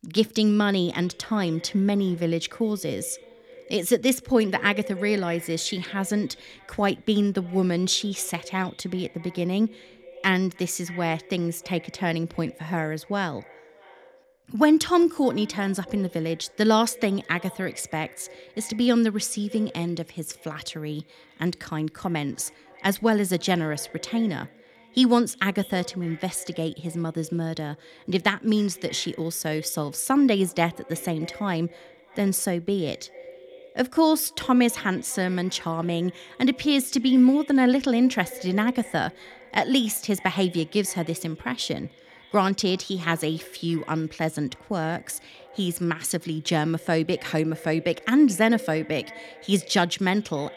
Gifting money and time to many village causes. It's at this point that Agatha realises she hasn't quite been the woman she set out to be at the beginning, and this is where things take a turning point for her as well. When Tom Courtney turns up in the village, the last thing Agatha expects is to be on the receiving end of his flattery and kind comments, as well as a generous retainer. He wants Agatha to investigate his mother's murder, and if that means that she also solves Sunday's death at the same time, then so be it. Of course, Tom is handsome and charming and appears to be more than a little interested in Agatha. At least his behaviour gives her this impression. Granted, he has a few unpleasant quirks. He's massively germophobic, homophobic, and xenophobic. He's judgmental,